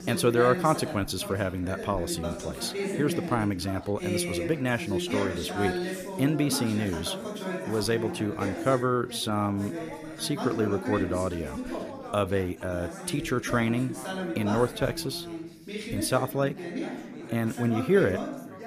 And so, there are consequences for having that policy in place. Here's the prime example, and this was a big national story this week NBC News was able to uncover some secretly recorded audio of a, a teacher training in North Texas, in Southlake. And when you hear it,